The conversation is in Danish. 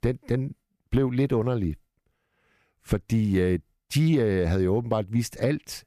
den, den blev lidt underlig, fordi øh, de øh, havde jo åbenbart vist alt